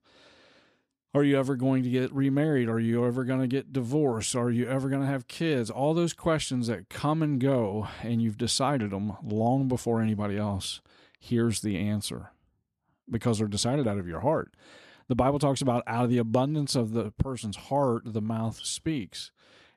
Are you ever going to get remarried? Are you ever going to get divorced? Are you ever going to have kids? All those questions that come and go, and you've decided them long before anybody else. Here's the answer because they're decided out of your heart. The Bible talks about out of the abundance of the person's heart, the mouth speaks.